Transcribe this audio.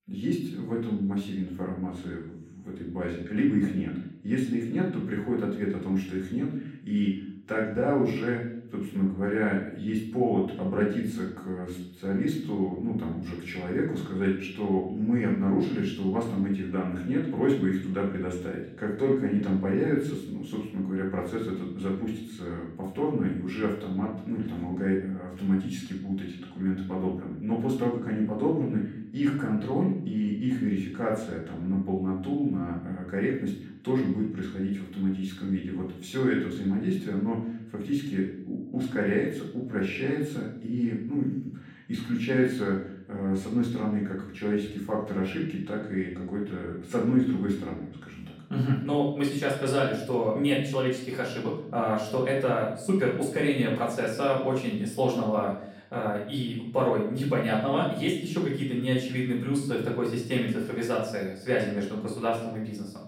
есть в этом массиве информации, в этой базе, либо их нет. Если их нет, то приходит ответ о том, что их нет, и тогда уже собственно говоря, есть повод обратиться к специалисту, ну, там, уже к человеку, сказать, что мы обнаружили, что у вас там этих данных нет, просьба их туда предоставить. Как только они там появятся, ну, собственно говоря, процесс этот запустится повторно, и уже автомат, ну, или там автоматически будут эти документы подобраны. Но после того, как они подобраны, их контроль и их верификация там на полноту, на корректность тоже будет происходить в автоматическом виде. Вот все это взаимодействие, оно фактически ускоряется, упрощается и ну, исключается с одной стороны как человеческий фактор ошибки, так и какой-то с одной и с другой стороны, скажем так. Угу. Но мы сейчас сказали, что нет человеческих ошибок, что это супер ускорение процесса очень сложного и порой непонятного. Есть еще какие-то неочевидные плюсы в такой системе цифровизации связи между государством и бизнесом?